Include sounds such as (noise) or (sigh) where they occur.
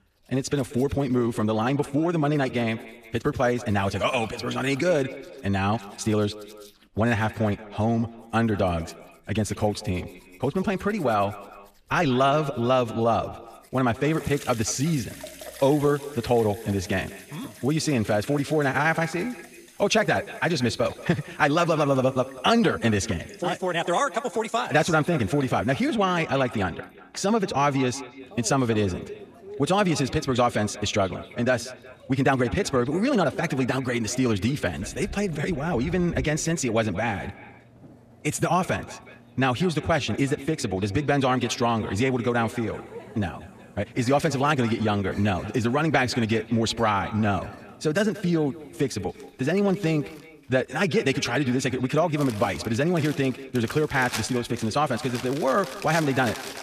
And it's been a four point move from the line before the Monday night game. Pittsburgh plays, and now it's like, uh oh, Pittsburgh's not any good. And now, Steelers, one and a half point home underdogs against the Colts team. Colts been playing pretty well. I love, love, love one of my favorite picks of the season over the total in this game. Mm. What are you seeing, Fez? 44 and a half, I see. Oh, check that. I just misspoke. (laughs) I love, love, love, love, love, love, love. Under in this game. Forty-four uh, and a half. There are a couple forty-five. That's what I'm thinking. Forty-five. Now, here's why I like the under. Some of it's obvious and some of it isn't. What's obvious is Pittsburgh's offense is struggling. And thus we can downgrade Pittsburgh, but we're really not effectively downgrading the Steelers' defense. They've played very well. Even against Cincy, it wasn't bad. It's the offense. Now here's the question. Is it fixable? Does Big Ben's arm get stronger? Is he able to go downfield? No. All right? Is the offensive line going to get younger? No. no. Is the running backs going to get more spry? No. So it doesn't feel fixable. Does anyone think that, and I get they could try to do this. They could, we could all give them advice, but does anyone here think there's a clear path to the Steelers fixing this offense? Because if there were, why haven't they done it?